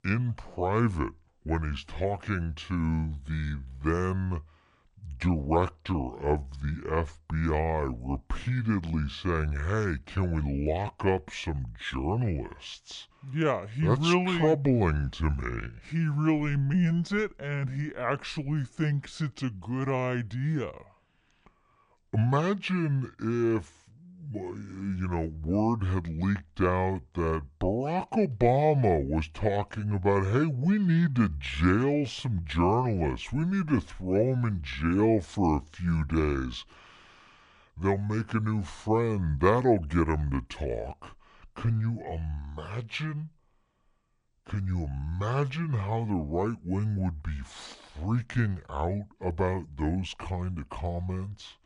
in private when he's talking to the then director of the fbi repeatedly saying hey can we lock up some journalists yeah he's really troubling to me he really means it and he actually thinks it's a good idea imagine if you know, word had leaked out that Barack Obama was talking about, "Hey, we need to jail some journalists. We need to throw them in jail for a few days. They'll make a new friend. That'll get them to talk." Can you imagine? Can you imagine how the right wing would be freaking out about those kind of comments?